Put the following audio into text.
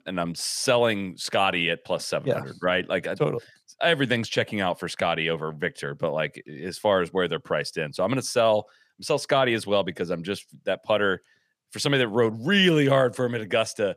and I'm selling Scotty at plus 700 yeah. right like totally. I totally Everything's checking out for Scotty over Victor, but like as far as where they're priced in, so I'm gonna sell I'm gonna sell Scotty as well because I'm just that putter for somebody that rode really hard for him at Augusta. Uh,